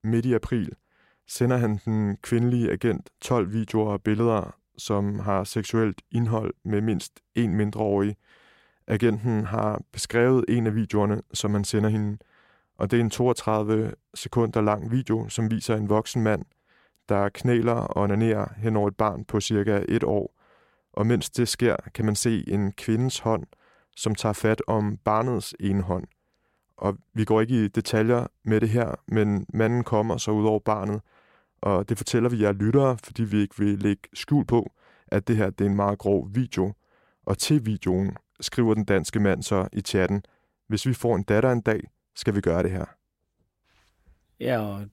midt i april, sender han den kvindelige agent 12 videoer og billeder, som har seksuelt indhold med mindst en mindreårig. Agenten har beskrevet en af videoerne, som man sender hende. Og det er en 32 sekunder lang video, som viser en voksen mand, der knæler og ananerer hen over et barn på cirka et år. Og mens det sker, kan man se en kvindes hånd, som tager fat om barnets ene hånd. Og vi går ikke i detaljer med det her, men manden kommer så ud over barnet, og det fortæller vi jer lyttere, fordi vi ikke vil lægge skjul på, at det her det er en meget grov video. Og til videoen skriver den danske mand så i chatten, hvis vi får en datter en dag, skal vi gøre det her. Ja. Yeah.